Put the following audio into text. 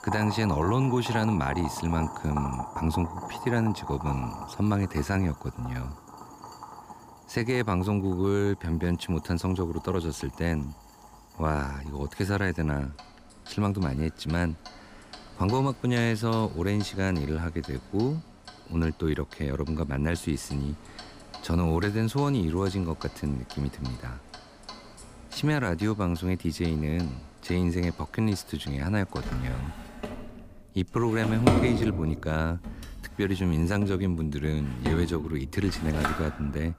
그 당시엔 언론곳이라는 말이 있을 만큼 방송국 PD라는 직업은 선망의 대상이었거든요. 세계의 방송국을 변변치 못한 성적으로 떨어졌을 땐와 이거 어떻게 살아야 되나 실망도 많이 했지만 광고음악 분야에서 오랜 시간 일을 하게 되고 오늘 또 이렇게 여러분과 만날 수 있으니 저는 오래된 소원이 이루어진 것 같은 느낌이 듭니다. 심야 라디오 방송의 DJ는 제 인생의 버킷리스트 중에 하나였거든요. 이 프로그램의 홈페이지를 보니까 특별히 좀 인상적인 분들은 예외적으로 이틀을 진행하기도 하던데